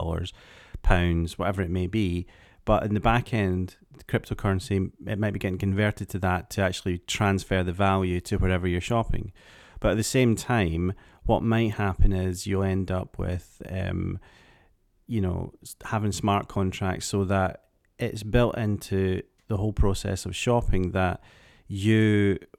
pounds, whatever it may be. But in the back end, the cryptocurrency it might be getting converted to that to actually transfer the value to wherever you're shopping. But at the same time, what might happen is you'll end up with um you know having smart contracts so that it's built into the whole process of shopping that you